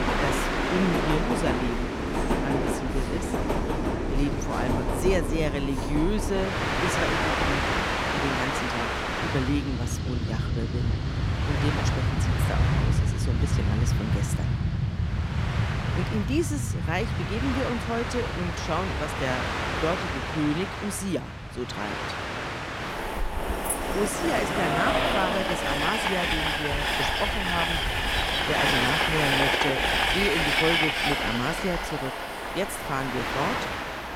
das um Jerusalem angesiedelt ist, leben vor allem sehr, sehr religiöse Israeliten, die den ganzen Tag überlegen, was wohl Jahwe will. Und dementsprechend sieht es da auch aus. Es ist so ein bisschen alles von gestern. Und in dieses Reich begeben wir uns heute und schauen, was der dortige König Usia so treibt. Usia ist der Nachfahre des Amasia, den wir besprochen haben. Wer also nachhören möchte, gehe in die Folge mit Amasia zurück. Jetzt fahren wir fort